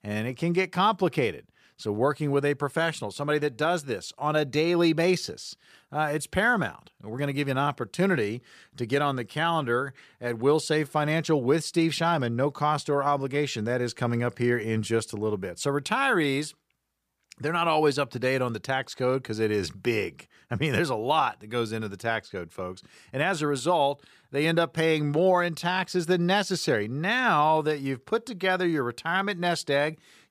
and it can get complicated. So working with a professional, somebody that does this on a daily basis, uh, it's paramount. And we're going to give you an opportunity to get on the calendar at Will Save Financial with Steve Shiman. no cost or obligation. That is coming up here in just a little bit. So retirees, they're not always up to date on the tax code because it is big. I mean, there's a lot that goes into the tax code, folks. And as a result, they end up paying more in taxes than necessary. Now that you've put together your retirement nest egg,